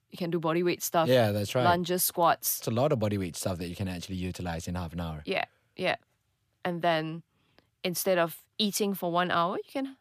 You can do bodyweight stuff. Yeah, that's right. Lunges, squats. It's a lot of bodyweight stuff that you can actually utilize in half an hour. Yeah, yeah. And then instead of eating for one hour, you can